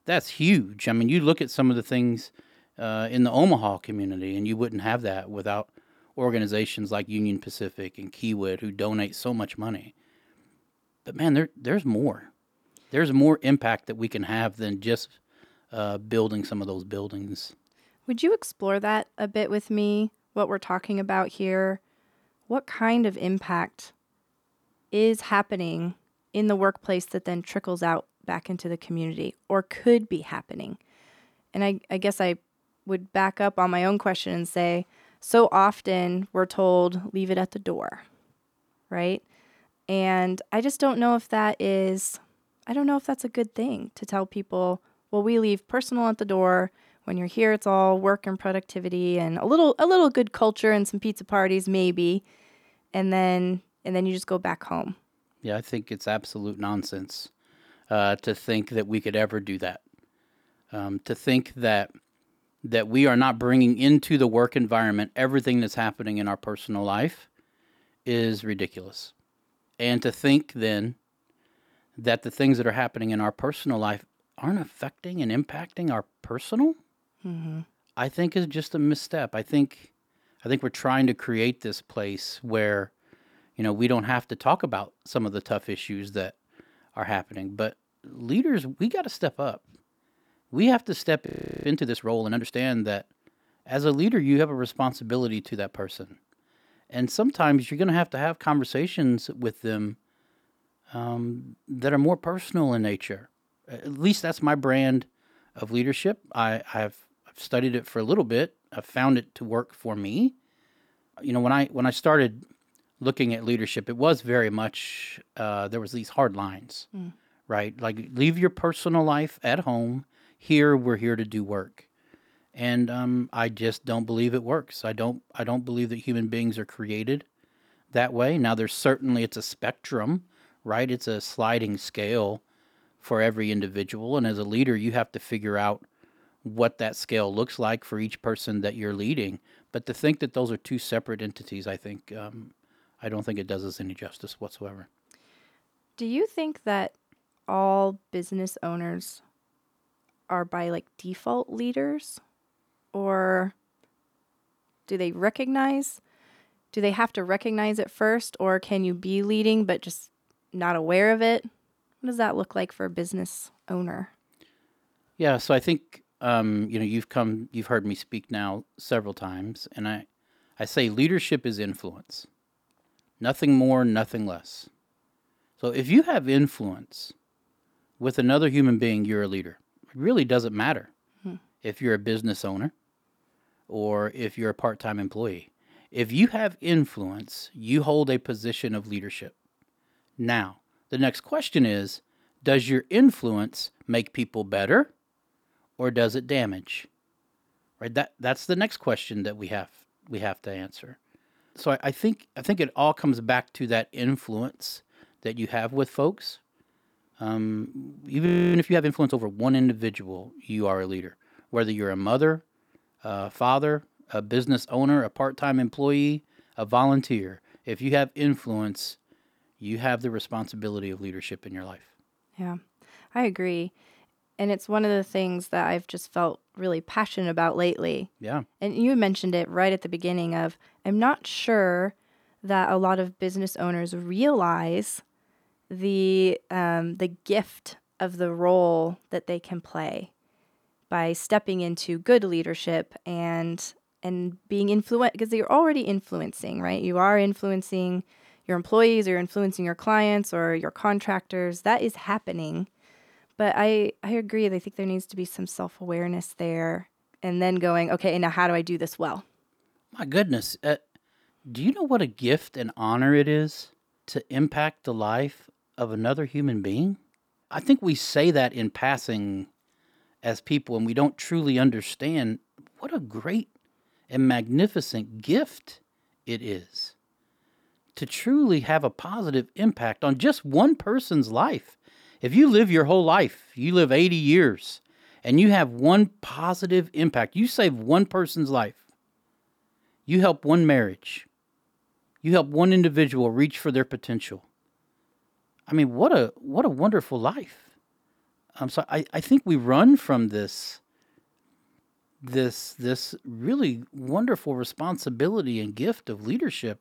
that's huge. I mean, you look at some of the things. Uh, in the Omaha community, and you wouldn't have that without organizations like Union Pacific and Keywood who donate so much money. But man, there, there's more. There's more impact that we can have than just uh, building some of those buildings. Would you explore that a bit with me? What we're talking about here, what kind of impact is happening in the workplace that then trickles out back into the community, or could be happening? And I, I guess I. Would back up on my own question and say, so often we're told leave it at the door, right? And I just don't know if that is—I don't know if that's a good thing to tell people. Well, we leave personal at the door. When you're here, it's all work and productivity, and a little—a little good culture and some pizza parties, maybe. And then—and then you just go back home. Yeah, I think it's absolute nonsense uh, to think that we could ever do that. Um, to think that. That we are not bringing into the work environment everything that's happening in our personal life is ridiculous. And to think then that the things that are happening in our personal life aren't affecting and impacting our personal mm-hmm. I think is just a misstep. I think I think we're trying to create this place where you know we don't have to talk about some of the tough issues that are happening. but leaders, we got to step up. We have to step into this role and understand that as a leader, you have a responsibility to that person. and sometimes you're going to have to have conversations with them um, that are more personal in nature. At least that's my brand of leadership. I, I've, I've studied it for a little bit. I've found it to work for me. You know when I, when I started looking at leadership, it was very much uh, there was these hard lines mm. right? Like leave your personal life at home. Here we're here to do work, and um, I just don't believe it works. I don't. I don't believe that human beings are created that way. Now, there's certainly it's a spectrum, right? It's a sliding scale for every individual, and as a leader, you have to figure out what that scale looks like for each person that you're leading. But to think that those are two separate entities, I think um, I don't think it does us any justice whatsoever. Do you think that all business owners? are by like default leaders or do they recognize, do they have to recognize it first or can you be leading but just not aware of it? What does that look like for a business owner? Yeah, so I think, um, you know, you've come, you've heard me speak now several times and I, I say leadership is influence. Nothing more, nothing less. So if you have influence with another human being, you're a leader it really doesn't matter hmm. if you're a business owner or if you're a part-time employee if you have influence you hold a position of leadership now the next question is does your influence make people better or does it damage right that, that's the next question that we have we have to answer so I, I, think, I think it all comes back to that influence that you have with folks um, even if you have influence over one individual you are a leader whether you're a mother a father a business owner a part-time employee a volunteer if you have influence you have the responsibility of leadership in your life. yeah i agree and it's one of the things that i've just felt really passionate about lately yeah and you mentioned it right at the beginning of i'm not sure that a lot of business owners realize. The, um, the gift of the role that they can play by stepping into good leadership and and being influence because you're already influencing right you are influencing your employees or influencing your clients or your contractors that is happening but I, I agree I think there needs to be some self-awareness there and then going, okay now how do I do this well My goodness uh, do you know what a gift and honor it is to impact the life of another human being? I think we say that in passing as people, and we don't truly understand what a great and magnificent gift it is to truly have a positive impact on just one person's life. If you live your whole life, you live 80 years, and you have one positive impact, you save one person's life, you help one marriage, you help one individual reach for their potential. I mean, what a what a wonderful life! So I I think we run from this. This this really wonderful responsibility and gift of leadership,